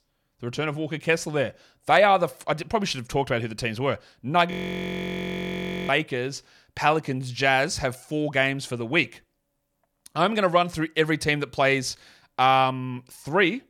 The return of Walker Kessel there. They are the. F- I probably should have talked about who the teams were. Nuggets, Lakers, Pelicans, Jazz have four games for the week. I'm going to run through every team that plays um, three.